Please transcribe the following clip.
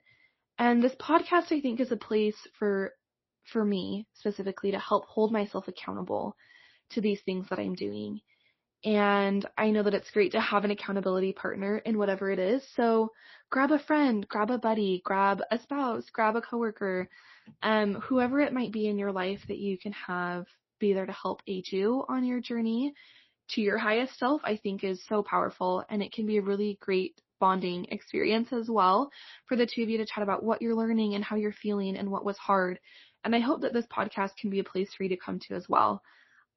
and this podcast i think is a place for for me specifically to help hold myself accountable to these things that I'm doing. And I know that it's great to have an accountability partner in whatever it is. So grab a friend, grab a buddy, grab a spouse, grab a coworker, um whoever it might be in your life that you can have be there to help aid you on your journey to your highest self. I think is so powerful and it can be a really great bonding experience as well for the two of you to chat about what you're learning and how you're feeling and what was hard and i hope that this podcast can be a place for you to come to as well